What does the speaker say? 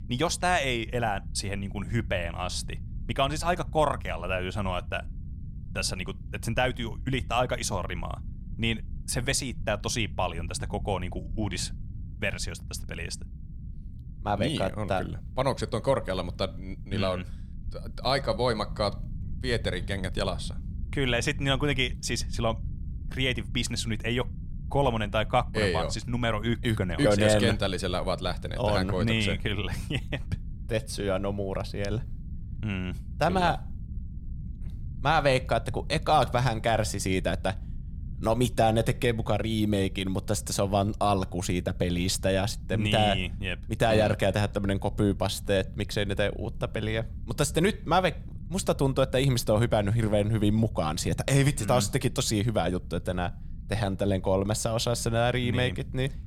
niin jos tämä ei elää siihen niin kuin hypeen asti, mikä on siis aika korkealla, täytyy sanoa, että, tässä niin kuin, että sen täytyy ylittää aika iso rimaa, niin se vesittää tosi paljon tästä koko niin kuin uudisversiosta tästä pelistä. Mä veikkaan, niin, että panokset on korkealla, mutta niillä mm-hmm. on aika voimakkaat vieterikengät jalassa. Kyllä, ja sitten niillä on kuitenkin, siis silloin creative business nyt ei ole. Kolmonen tai kakkonen, vaan siis numero ykkönen, ykkönen. on. Yksi, ovat lähteneet on, tähän koitukseen. On, niin kyllä. ja Nomura siellä. Mm, tämä, kyllä. mä veikkaan, että kun eka vähän kärsi siitä, että no mitään, ne tekee mukaan remake'in, mutta sitten se on vaan alku siitä pelistä ja sitten niin, mitään mitä mm. järkeä tehdä tämmöinen copy että miksei ne tee uutta peliä. Mutta sitten nyt, mä ve, musta tuntuu, että ihmiset on hypännyt hirveän hyvin mukaan siitä, Ei vittu, mm. tämä on sittenkin tosi hyvä juttu, että nämä tehän tälleen kolmessa osassa nämä remakeit. Niin.